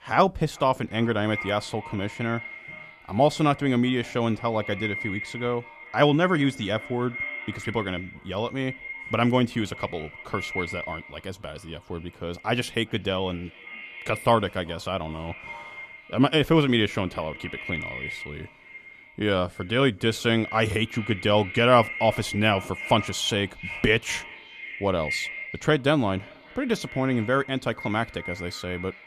how pissed off and angered I am at the asshole commissioner, I'm also not doing a media show and tell like I did a few weeks ago. I will never use the F word. Because people are going to yell at me, but I'm going to use a couple curse words that aren't like as bad as the F word because I just hate Goodell and cathartic, I guess. I don't know. If it was a media show and tell, I would keep it clean, obviously. Yeah, for daily dissing, I hate you, Goodell. Get out of office now, for funch's sake, bitch. What else? The trade deadline. Pretty disappointing and very anticlimactic, as they say, but